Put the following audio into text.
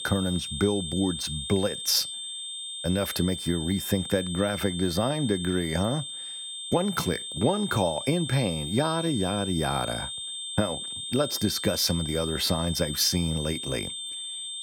billboards blitz enough to make you rethink that graphic design degree, huh? One click, one call, in pain, yada, yada, yada. Now, let's discuss some of the other signs I've seen lately.